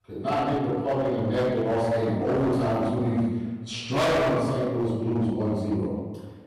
could not get the puck in the net. They lost in overtime to these. Struggling St. Louis Blues